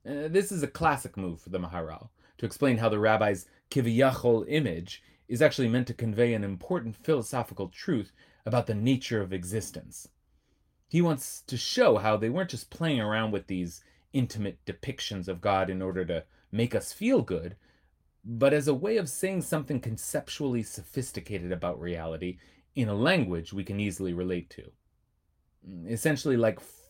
This is a classic move for the Maharal to explain how the rabbis. Kiviyachol image is actually meant to convey an important philosophical truth about the nature of existence. He wants to show how they weren't just playing around with these intimate depictions of God in order to make us feel good, but as a way of saying something conceptually sophisticated about reality in a language we can easily relate to. Essentially like